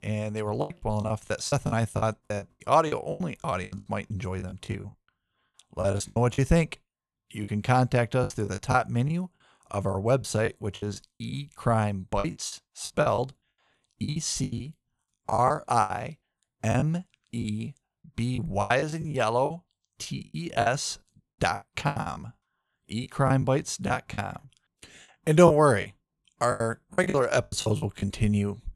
and they were liked well enough that Seth and I thought that the audio only audience might enjoy them too. Let us know what you think. You can contact us through the top menu of our website, which is ecrimebytes spelled E C R I M E B Y as in yellow T E S dot com And don't worry, our regular episodes will continue